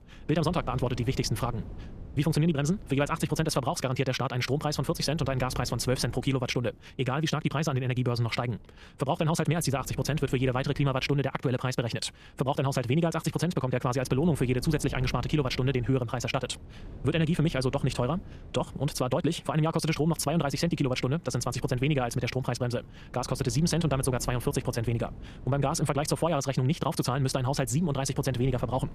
Bild am Sonntag beantwortet die wichtigsten Fragen. Wie funktionieren die Bremsen? Für jeweils 80 Prozent des Verbrauchs garantiert der Staat einen Strompreis von 40 Cent und einen Gaspreis von 12 Cent pro Kilowattstunde, egal wie stark die Preise an den Energiebörsen noch steigen. Verbraucht ein Haushalt mehr als diese 80 Prozent, wird für jede weitere Klimawattstunde der aktuelle Preis berechnet. Verbraucht ein Haushalt weniger als 80 Prozent, bekommt er quasi als Belohnung für jede zusätzlich eingesparte Kilowattstunde den höheren Preis erstattet. Wird Energie für mich also doch nicht teurer? Doch, und zwar deutlich, vor einem Jahr kostete Strom noch 32 Cent die Kilowattstunde, das sind 20 Prozent weniger als mit der Strompreisbremse. Gas kostete 7 Cent und damit sogar 42 Prozent weniger. Um beim Gas im Vergleich zur Vorjahresrechnung nicht draufzuzahlen, müsste ein Haushalt 37 Prozent weniger verbrauchen.